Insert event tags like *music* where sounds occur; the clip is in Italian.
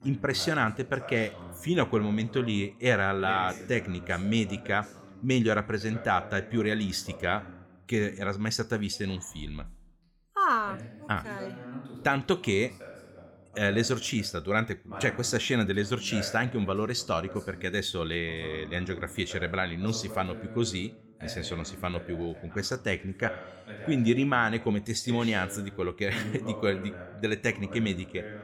impressionante perché fino a quel momento lì era la tecnica medica meglio rappresentata e più realistica che era mai stata vista in un film. Ah. Ah, okay. Tanto che eh, l'esorcista, durante cioè questa scena dell'esorcista ha anche un valore storico, perché adesso le, le angiografie cerebrali non si fanno più così, nel senso, non si fanno più con questa tecnica, quindi rimane come testimonianza di quello che *ride* di quelle, di, delle tecniche mediche